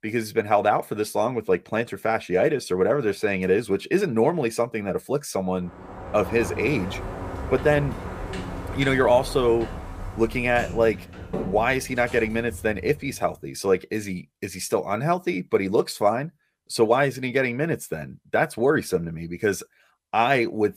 because he's been held out for this long with like plantar fasciitis or whatever they're saying it is, which isn't normally something that afflicts someone of his age, but then. You know, you're also looking at like, why is he not getting minutes then if he's healthy? So like, is he is he still unhealthy? But he looks fine. So why isn't he getting minutes then? That's worrisome to me because I would